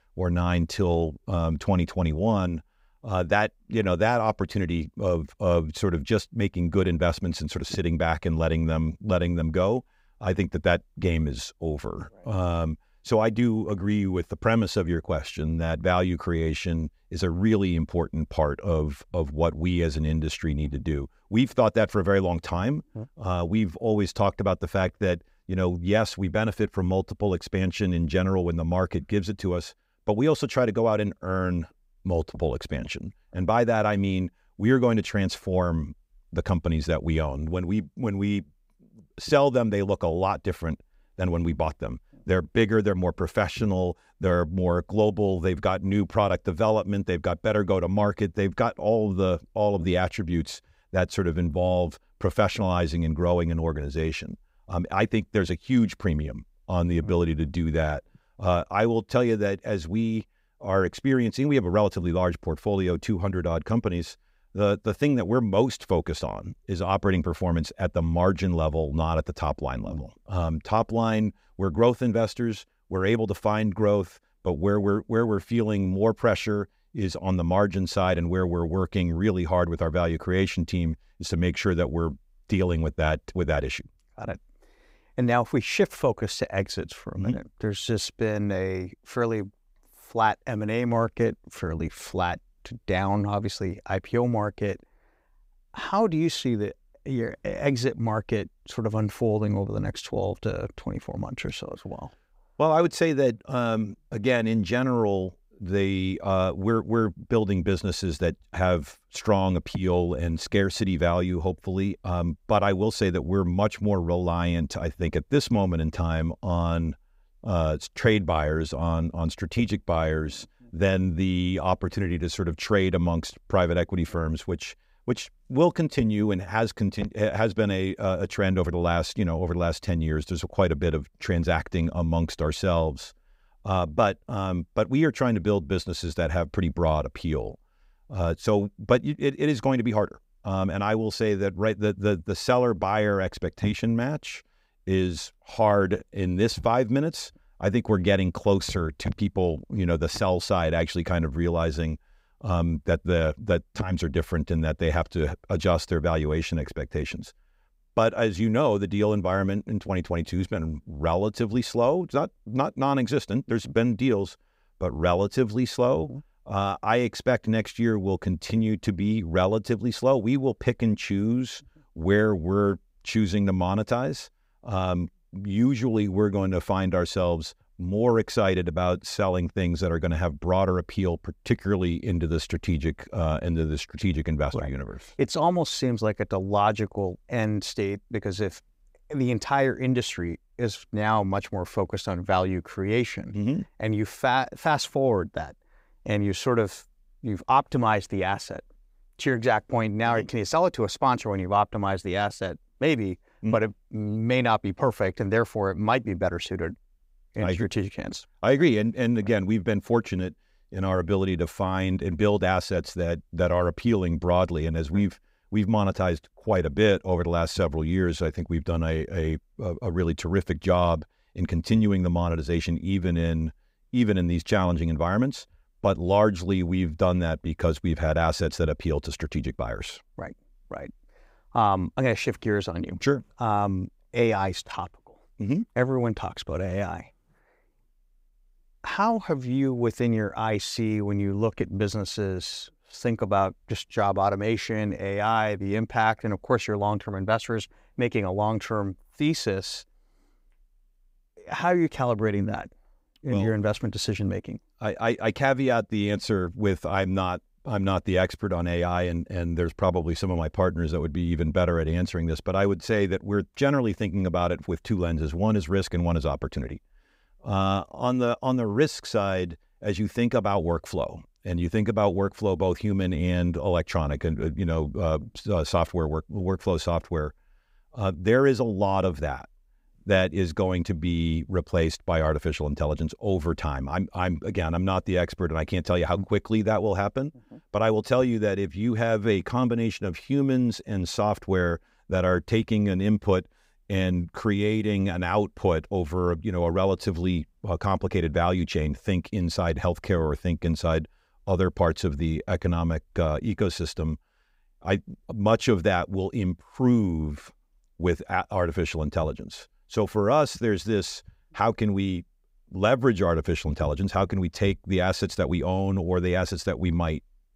or nine till um, 2021, uh, that you know that opportunity of of sort of just making good investments and sort of sitting back and letting them letting them go, I think that that game is over. Right. Um, so i do agree with the premise of your question that value creation is a really important part of, of what we as an industry need to do. we've thought that for a very long time. Uh, we've always talked about the fact that, you know, yes, we benefit from multiple expansion in general when the market gives it to us, but we also try to go out and earn multiple expansion. and by that, i mean we are going to transform the companies that we own. when we, when we sell them, they look a lot different than when we bought them. They're bigger, they're more professional, they're more global, they've got new product development, they've got better go to market. They've got all of the, all of the attributes that sort of involve professionalizing and growing an organization. Um, I think there's a huge premium on the ability to do that. Uh, I will tell you that as we are experiencing, we have a relatively large portfolio, 200odd companies, the, the thing that we're most focused on is operating performance at the margin level not at the top line level um, top line we're growth investors we're able to find growth but where we're where we're feeling more pressure is on the margin side and where we're working really hard with our value creation team is to make sure that we're dealing with that with that issue got it and now if we shift focus to exits for a mm-hmm. minute there's just been a fairly flat m a market fairly flat. Down, obviously, IPO market. How do you see the, your exit market sort of unfolding over the next 12 to 24 months or so as well? Well, I would say that, um, again, in general, the, uh, we're, we're building businesses that have strong appeal and scarcity value, hopefully. Um, but I will say that we're much more reliant, I think, at this moment in time on uh, trade buyers, on, on strategic buyers than the opportunity to sort of trade amongst private equity firms, which, which will continue and has continue, has been a, uh, a trend over the last, you know, over the last 10 years. there's quite a bit of transacting amongst ourselves. Uh, but, um, but we are trying to build businesses that have pretty broad appeal. Uh, so but it, it is going to be harder. Um, and I will say that right, the, the, the seller buyer expectation match is hard in this five minutes. I think we're getting closer to people, you know, the sell side actually kind of realizing um, that the that times are different and that they have to adjust their valuation expectations. But as you know, the deal environment in 2022 has been relatively slow. It's not not non-existent. There's been deals, but relatively slow. Uh, I expect next year will continue to be relatively slow. We will pick and choose where we're choosing to monetize. Um, Usually, we're going to find ourselves more excited about selling things that are going to have broader appeal, particularly into the strategic uh, into the strategic investor right. universe. It almost seems like it's a logical end state because if the entire industry is now much more focused on value creation, mm-hmm. and you fa- fast forward that, and you sort of you've optimized the asset to your exact point, now can you sell it to a sponsor when you've optimized the asset? Maybe. Mm-hmm. But it may not be perfect, and therefore it might be better suited in I strategic agree. hands. I agree, and and again, mm-hmm. we've been fortunate in our ability to find and build assets that, that are appealing broadly. And as right. we've we've monetized quite a bit over the last several years, I think we've done a, a a really terrific job in continuing the monetization, even in even in these challenging environments. But largely, we've done that because we've had assets that appeal to strategic buyers. Right. Right. Um, I'm going to shift gears on you. Sure. Um, AI is topical. Mm-hmm. Everyone talks about AI. How have you, within your IC, when you look at businesses, think about just job automation, AI, the impact, and of course, your long term investors making a long term thesis? How are you calibrating that in well, your investment decision making? I, I, I caveat the answer with I'm not. I'm not the expert on AI, and, and there's probably some of my partners that would be even better at answering this, but I would say that we're generally thinking about it with two lenses. One is risk and one is opportunity. Uh, on, the, on the risk side, as you think about workflow and you think about workflow, both human and electronic and you know uh, software work, workflow software, uh, there is a lot of that that is going to be replaced by artificial intelligence over time. I'm, I'm again, I'm not the expert and I can't tell you how quickly that will happen, mm-hmm. but I will tell you that if you have a combination of humans and software that are taking an input and creating an output over, you know, a relatively uh, complicated value chain, think inside healthcare or think inside other parts of the economic uh, ecosystem, I, much of that will improve with a- artificial intelligence. So, for us, there's this how can we leverage artificial intelligence? How can we take the assets that we own or the assets that we might